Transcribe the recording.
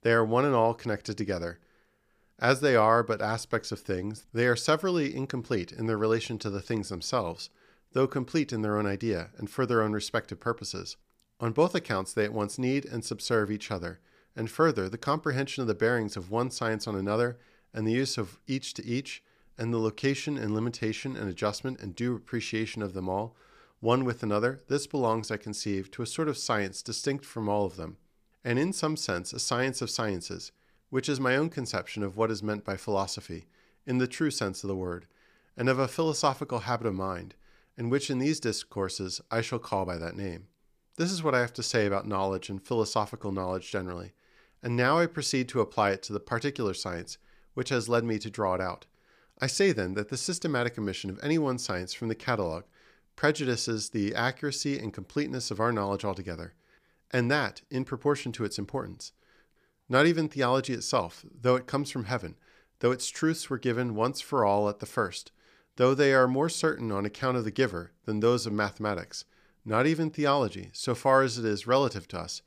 they are one and all connected together. As they are but aspects of things, they are severally incomplete in their relation to the things themselves, though complete in their own idea and for their own respective purposes. On both accounts, they at once need and subserve each other. And further, the comprehension of the bearings of one science on another, and the use of each to each, and the location and limitation and adjustment and due appreciation of them all, one with another, this belongs, I conceive, to a sort of science distinct from all of them, and in some sense a science of sciences, which is my own conception of what is meant by philosophy, in the true sense of the word, and of a philosophical habit of mind, and which in these discourses I shall call by that name. This is what I have to say about knowledge and philosophical knowledge generally, and now I proceed to apply it to the particular science which has led me to draw it out. I say then that the systematic omission of any one science from the catalogue. Prejudices the accuracy and completeness of our knowledge altogether, and that in proportion to its importance. Not even theology itself, though it comes from heaven, though its truths were given once for all at the first, though they are more certain on account of the giver than those of mathematics, not even theology, so far as it is relative to us,